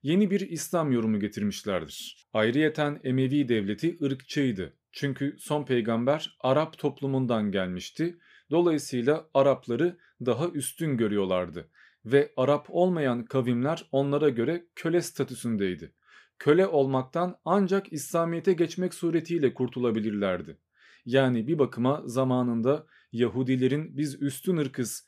yeni bir İslam yorumu getirmişlerdir. Ayrıyeten Emevi devleti ırkçıydı çünkü son peygamber Arap toplumundan gelmişti dolayısıyla Arapları daha üstün görüyorlardı ve Arap olmayan kavimler onlara göre köle statüsündeydi. Köle olmaktan ancak İslamiyet'e geçmek suretiyle kurtulabilirlerdi. Yani bir bakıma zamanında Yahudilerin biz üstün ırkız